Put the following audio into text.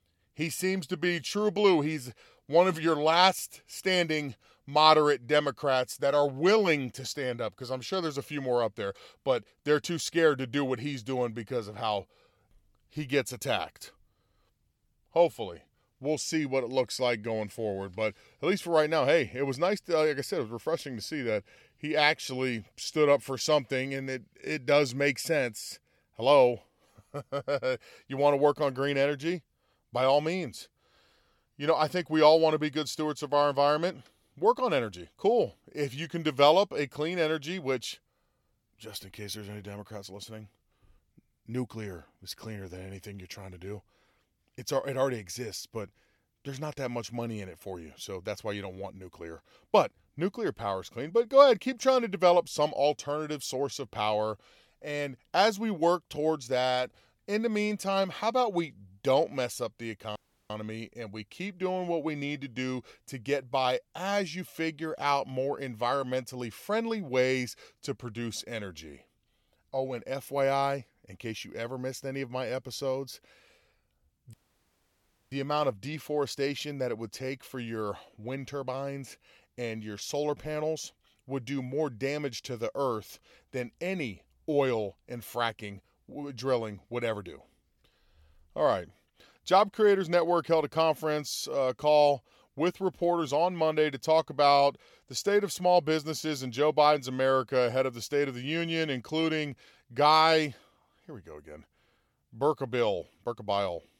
he seems to be true blue. He's one of your last standing moderate Democrats that are willing to stand up because I'm sure there's a few more up there, but they're too scared to do what he's doing because of how he gets attacked. Hopefully, we'll see what it looks like going forward. But at least for right now, hey, it was nice to, like I said, it was refreshing to see that he actually stood up for something and it, it does make sense. Hello? you want to work on green energy? By all means, you know I think we all want to be good stewards of our environment. Work on energy, cool. If you can develop a clean energy, which, just in case there's any Democrats listening, nuclear is cleaner than anything you're trying to do. It's it already exists, but there's not that much money in it for you, so that's why you don't want nuclear. But nuclear power is clean. But go ahead, keep trying to develop some alternative source of power. And as we work towards that, in the meantime, how about we? Don't mess up the economy, and we keep doing what we need to do to get by as you figure out more environmentally friendly ways to produce energy. Oh, and FYI, in case you ever missed any of my episodes, the amount of deforestation that it would take for your wind turbines and your solar panels would do more damage to the earth than any oil and fracking w- drilling would ever do. All right. Job Creators Network held a conference uh, call with reporters on Monday to talk about the state of small businesses in Joe Biden's America ahead of the State of the Union, including Guy. Here we go again. Burkabill, Burkabill,